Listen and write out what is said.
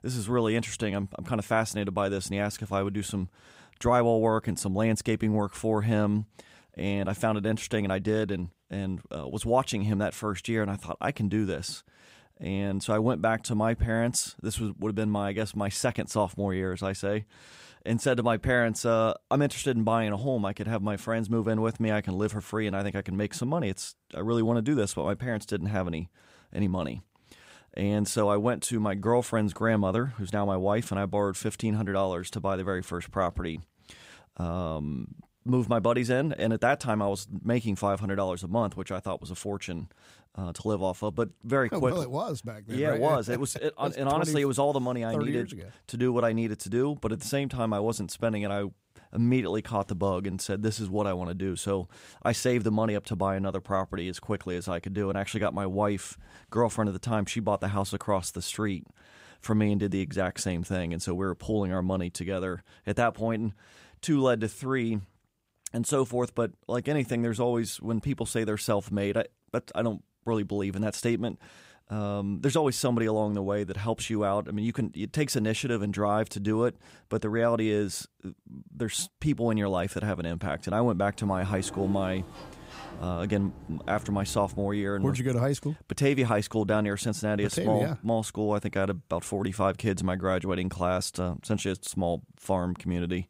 this is really interesting. I'm, I'm kind of fascinated by this. And he asked if I would do some drywall work and some landscaping work for him. And I found it interesting, and I did, and and uh, was watching him that first year. And I thought I can do this, and so I went back to my parents. This was, would have been my, I guess, my second sophomore year, as I say, and said to my parents, uh, "I'm interested in buying a home. I could have my friends move in with me. I can live for free, and I think I can make some money. It's I really want to do this." But my parents didn't have any any money, and so I went to my girlfriend's grandmother, who's now my wife, and I borrowed fifteen hundred dollars to buy the very first property. Um. Moved my buddies in, and at that time I was making five hundred dollars a month, which I thought was a fortune uh, to live off of. But very quickly, oh, well, it was back then. Yeah, right? it was. It was, it, it was and 20, honestly, it was all the money I needed to do what I needed to do. But at the same time, I wasn't spending it. I immediately caught the bug and said, "This is what I want to do." So I saved the money up to buy another property as quickly as I could do, and actually got my wife, girlfriend at the time, she bought the house across the street for me and did the exact same thing. And so we were pulling our money together at that point, and two led to three. And so forth, but like anything, there's always when people say they're self-made, I, but I don't really believe in that statement. Um, there's always somebody along the way that helps you out. I mean, you can it takes initiative and drive to do it, but the reality is, there's people in your life that have an impact. And I went back to my high school, my uh, again after my sophomore year. Where'd my, you go to high school? Batavia High School down near Cincinnati, Batavia, a small, yeah. small school. I think I had about 45 kids in my graduating class. To, essentially, a small farm community.